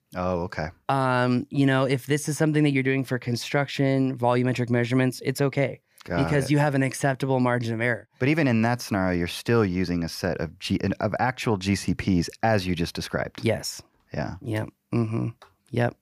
oh okay um you know if this is something that you're doing for construction volumetric measurements it's okay Got because it. you have an acceptable margin of error but even in that scenario you're still using a set of G- of actual gcps as you just described yes yeah yeah mhm Yep.